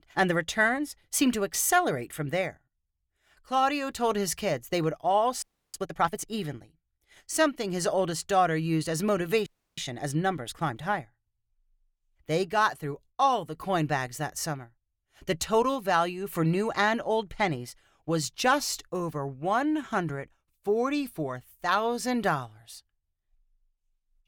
and the returns seemed to accelerate from there. Claudio told his kids they would all split the profits evenly. Something his oldest daughter used as motivation as numbers climbed higher. They got through all the coin bags that summer. The total value for new and old pennies was just over $144,000.